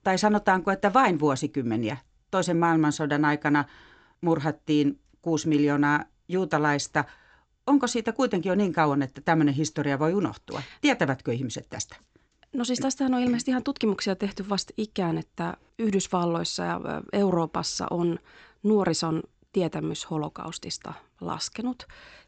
tai sanotaanko, että vain vuosikymmeniä. Toisen maailmansodan aikana murhattiin 6 miljoonaa juutalaista. Onko siitä kuitenkin jo niin kauan, että tämmöinen historia voi unohtua? Tietävätkö ihmiset tästä? No siis tästähän on ilmeisesti ihan tutkimuksia tehty vasta ikään, että Yhdysvalloissa ja Euroopassa on nuorison tietämys holokaustista laskenut.